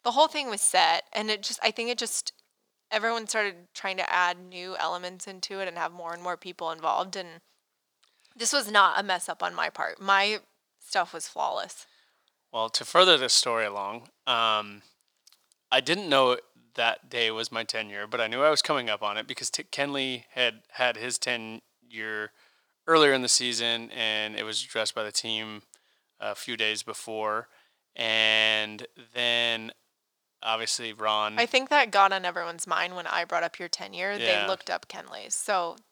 The whole thing was set, and it just. I think it just. Everyone started trying to add new elements into it and have more and more people involved, and this was not a mess up on my part. My stuff was flawless. Well, to further this story along, um, I didn't know that day was my tenure, but I knew I was coming up on it because t- Kenley had had his ten year earlier in the season, and it was addressed by the team. A few days before and then obviously Ron I think that got on everyone's mind when I brought up your tenure. Yeah. They looked up Kenley's. So